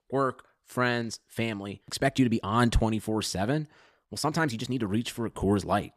Work, friends, family, expect you to be on 24 7. Well, sometimes you just need to reach for a Coors Light